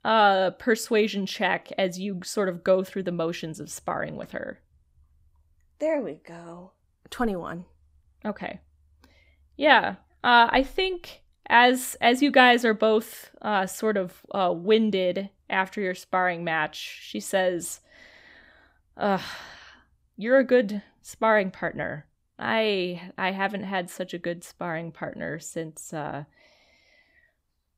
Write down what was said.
uh, persuasion check as you sort of go through the motions of sparring with her? There we go. 21. Okay. Yeah. Uh, I think. As as you guys are both uh, sort of uh, winded after your sparring match, she says, "Uh, you're a good sparring partner. I I haven't had such a good sparring partner since uh